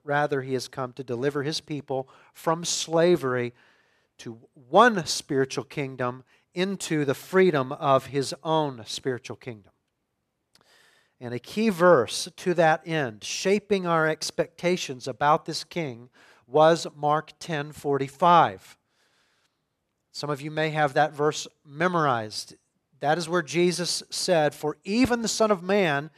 rather he has come to deliver his people from slavery to one spiritual kingdom into the freedom of his own spiritual kingdom and a key verse to that end, shaping our expectations about this king, was Mark ten forty-five. Some of you may have that verse memorized. That is where Jesus said, "For even the Son of Man